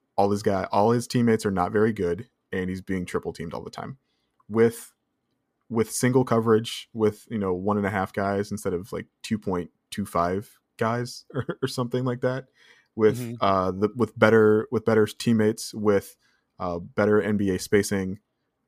all his guy all his teammates are not very good and he's being triple teamed all the time with with single coverage with you know one and a half guys instead of like 2.25 guys or, or something like that with mm-hmm. uh the, with better with better teammates with uh, better nba spacing